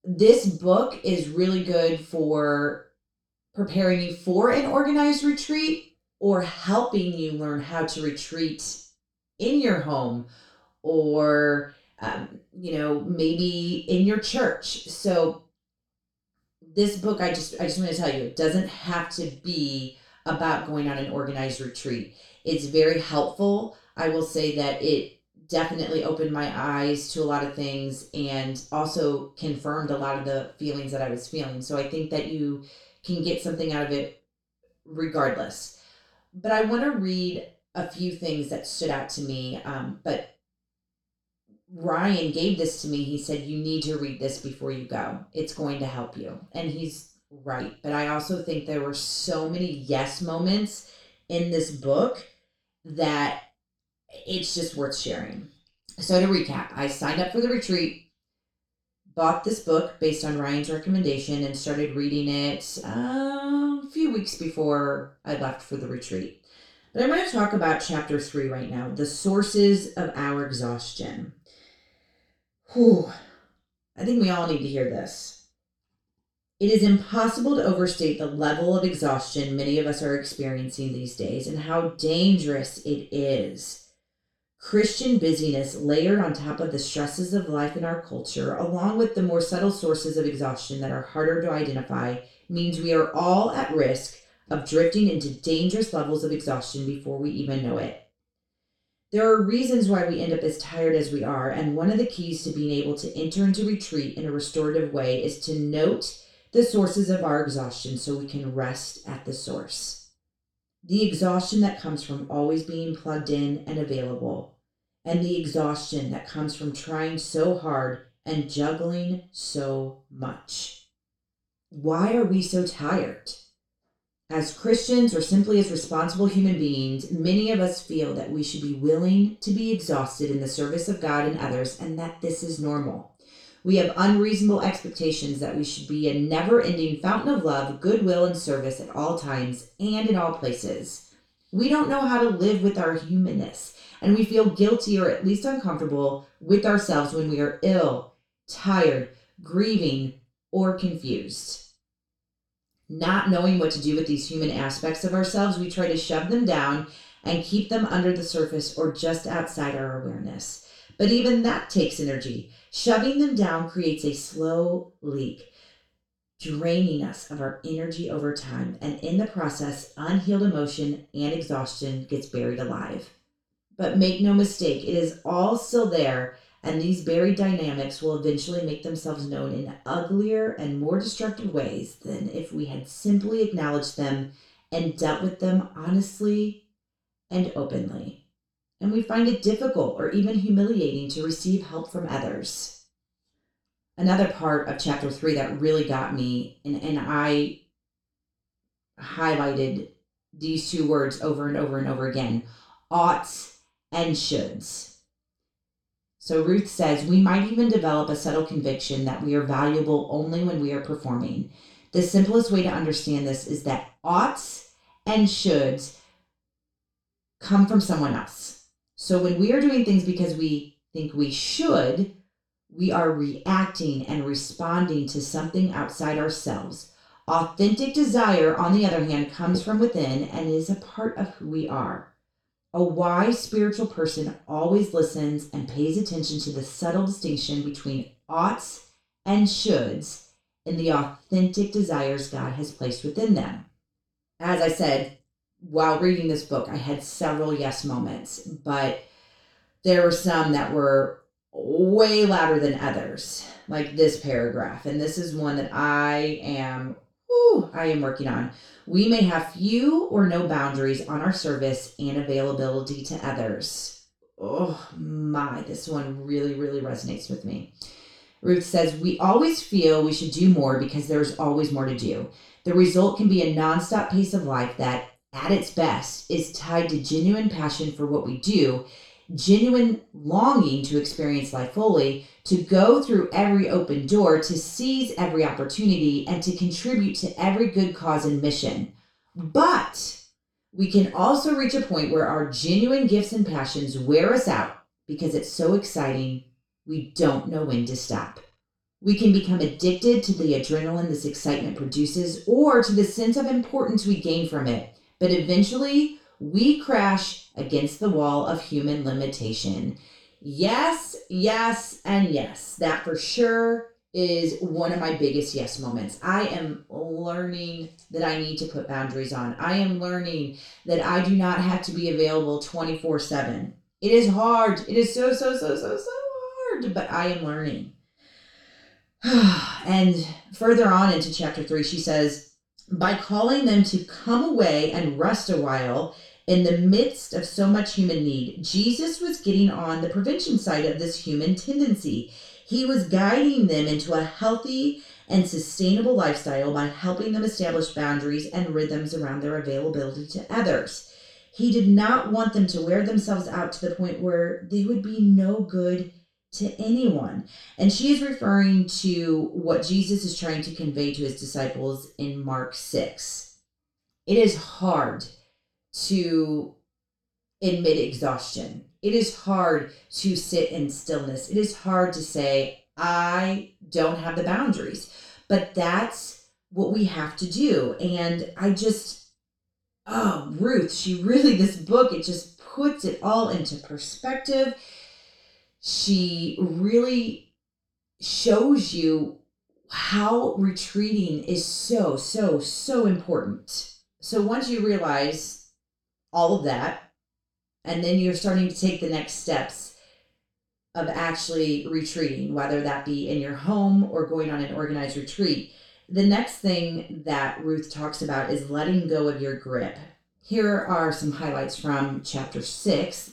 This book is really good for preparing you for an organized retreat or helping you learn how to retreat in your home or um, you know maybe in your church so this book i just i just want to tell you it doesn't have to be about going on an organized retreat it's very helpful i will say that it definitely opened my eyes to a lot of things and also confirmed a lot of the feelings that i was feeling so i think that you can get something out of it regardless but i want to read a few things that stood out to me um, but Ryan gave this to me. He said, You need to read this before you go. It's going to help you. And he's right. But I also think there were so many yes moments in this book that it's just worth sharing. So, to recap, I signed up for the retreat, bought this book based on Ryan's recommendation, and started reading it uh, a few weeks before I left for the retreat but i'm going to talk about chapter three right now the sources of our exhaustion whew i think we all need to hear this it is impossible to overstate the level of exhaustion many of us are experiencing these days and how dangerous it is christian busyness layered on top of the stresses of life in our culture along with the more subtle sources of exhaustion that are harder to identify means we are all at risk of drifting into dangerous levels of exhaustion before we even know it. There are reasons why we end up as tired as we are, and one of the keys to being able to enter into retreat in a restorative way is to note the sources of our exhaustion so we can rest at the source. The exhaustion that comes from always being plugged in and available, and the exhaustion that comes from trying so hard and juggling so much. Why are we so tired? As Christians, or simply as responsible human beings, many of us feel that we should be willing to be exhausted in the service of God and others, and that this is normal. We have unreasonable expectations that we should be a never ending fountain of love, goodwill, and service at all times and in all places. We don't know how to live with our humanness, and we feel guilty or at least uncomfortable with ourselves when we are ill, tired, grieving, or confused. Not knowing what to do with these human aspects of ourselves we try to shove them down and keep them under the surface or just outside our awareness but even that takes energy shoving them down creates a slow leak draining us of our energy over time and in the process unhealed emotion and exhaustion gets buried alive but make no mistake, it is all still there, and these buried dynamics will eventually make themselves known in uglier and more destructive ways than if we had simply acknowledged them and dealt with them honestly and openly. and we find it difficult or even humiliating to receive help from others. another part of chapter three that really got me, and, and i highlighted these two words over and over and over again, oughts. And shoulds. So Ruth says, we might even develop a subtle conviction that we are valuable only when we are performing. The simplest way to understand this is that oughts and shoulds come from someone else. So when we are doing things because we think we should, we are reacting and responding to something outside ourselves. Authentic desire, on the other hand, comes from within and is a part of who we are. A wise spiritual person always listens and pays attention to the subtle distinction between oughts and shoulds and the authentic desires God has placed within them. As I said, while reading this book, I had several yes moments, but there were some that were way louder than others, like this paragraph. And this is one that I am. I am working on. We may have few or no boundaries on our service and availability to others. Oh my, this one really, really resonates with me. Ruth says, We always feel we should do more because there is always more to do. The result can be a nonstop pace of life that, at its best, is tied to genuine passion for what we do. Genuine longing to experience life fully, to go through every open door, to seize every opportunity, and to contribute to every good cause and mission. But we can also reach a point where our genuine gifts and passions wear us out because it's so exciting, we don't know when to stop. We can become addicted to the adrenaline this excitement produces or to the sense of importance we gain from it. But eventually we crash against the wall of human limitation. Yes, yes, and yes. That for sure is one of my biggest yes moments. I am learning that I need to put boundaries on. I am learning that I do not have to be available 24 7. It is hard. It is so, so, so, so, so hard, but I am learning. and further on into chapter three, she says, by calling them to come away and rest a while in the midst of so much human need, Jesus was getting on the prevention side of this human tendency. He was guiding them into a healthy and sustainable lifestyle by helping them establish boundaries and rhythms around their availability to others. He did not want them to wear themselves out to the point where they would be no good. To anyone. And she is referring to what Jesus is trying to convey to his disciples in Mark 6. It is hard to admit exhaustion. It is hard to sit in stillness. It is hard to say, I don't have the boundaries. But that's what we have to do. And I just, oh, Ruth, she really, this book, it just puts it all into perspective. She really shows you how retreating is so, so, so important. So, once you realize all of that, and then you're starting to take the next steps of actually retreating, whether that be in your home or going on an organized retreat, the next thing that Ruth talks about is letting go of your grip. Here are some highlights from chapter six